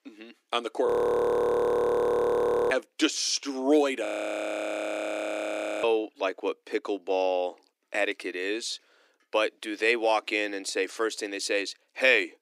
mm-hmm. on the court have destroyed know like what pickleball etiquette is but do they walk in and say first thing they say is hey